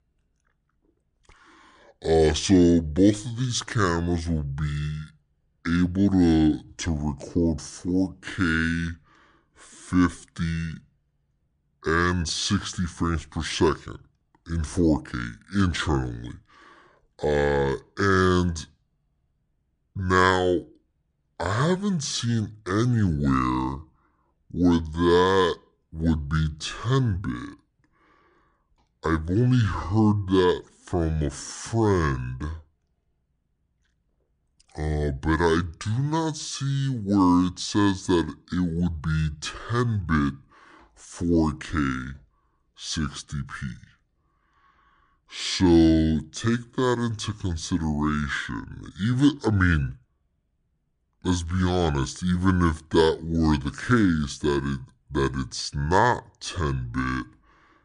so both of these cameras will be able to, to record 4k, 50 and 60 frames per second in 4k internally. Uh, and now, I haven't seen anywhere where that would be 10 bit. I've only heard that from a friend, uh, but I do not see where it says that it would be 10 bit 4k60p. So take that into consideration. Even I mean, let's be honest, even if that were the case that it that it's not 10 bit,